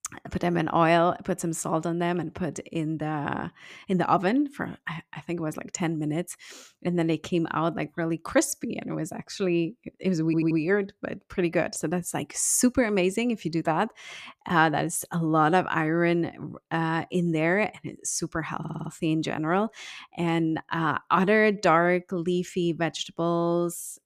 I put them in oil, I put some salt on them, and put in the in the oven for I think it was like ten minutes, and then they came out like really crispy, and it was actually it was weird but pretty good. So that's like super amazing if you do that. Uh, that is a lot of iron uh, in there, and it's super healthy in general. And uh, other dark leafy vegetables